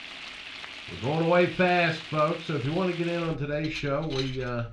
we're going away fast, folks. So if you want to get in on today's show, we uh,